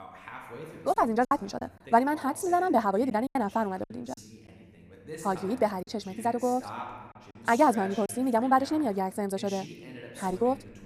گفت از اینجا رد می شده ولی من حدس میزنم به هوای دیدن یه نفر اومده بود اینجا هاگرید به هری چشمکی زد و گفت اگه از من میپرسی میگم اون بعدش نمیاد یه عکس امضا شده هری گفت